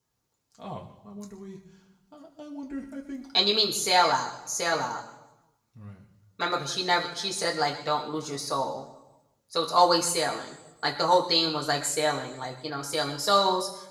album. oh, I wonder, we. I wonder, I think And you mean sail out, sail out. Right. Remember cause she never she said like don't lose your soul. So it's always sailing. Like the whole theme was like sailing, like you know, sailing souls.